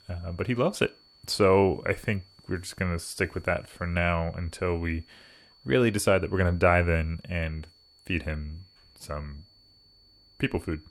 but he loves it so i think we're just going to stick with that for now until we really decide that we're going to dive in and feed him some people food